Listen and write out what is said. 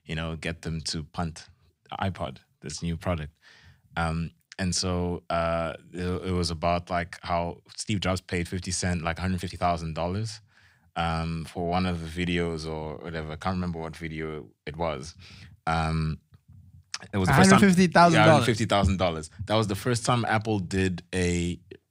you know get them to punt iPod this new product. Um, and so, uh, it, it was about like how Steve jobs paid 50 cent, like $150,000, um, for one of the videos or whatever. I Can't remember what video it was. Um, it was the first time yeah, one hundred fifty thousand dollars that was the first time Apple did a